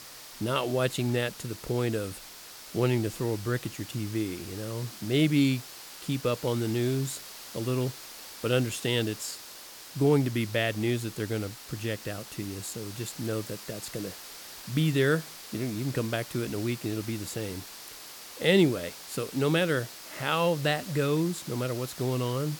Not watching that to the point of wanting to throw a brick at your t v you know, maybe keep up on the news a little, but understand it's going to be bad news that they're gonna project out to you, so just know that that's gonna be there. you know you can come back to it in a week, and it'll be the same anyway, so no matter how that goes, no matter what's going on,